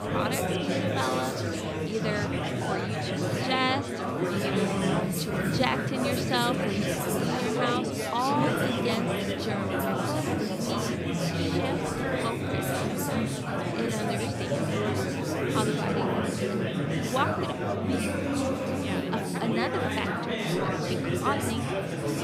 products being developed either for you to ingest or for you to to inject in yourself for you to clean your house all against the germ couldn't we shift the focus in understanding how the body works and what could be a f- another factor that could be causing